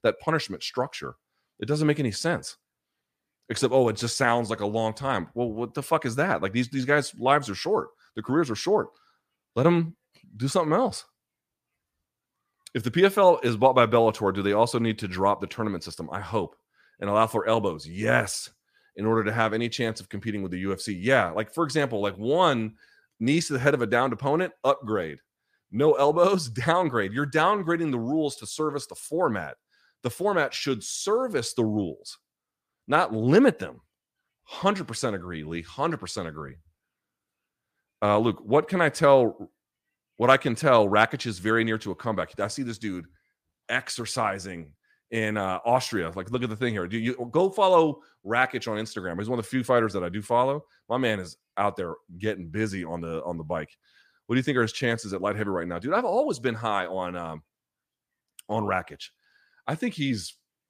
that punishment structure? It doesn't make any sense. Except, oh, it just sounds like a long time. Well, what the fuck is that? Like these, these guys' lives are short, their careers are short. Let them do something else. If the PFL is bought by Bellator, do they also need to drop the tournament system? I hope. And allow for elbows? Yes in order to have any chance of competing with the ufc yeah like for example like one knees to the head of a downed opponent upgrade no elbows downgrade you're downgrading the rules to service the format the format should service the rules not limit them 100% agree lee 100% agree uh luke what can i tell what i can tell Rakic is very near to a comeback i see this dude exercising in uh, austria like look at the thing here do you, you go follow rackage on instagram he's one of the few fighters that i do follow my man is out there getting busy on the on the bike what do you think are his chances at light heavy right now dude i've always been high on um on rackage i think he's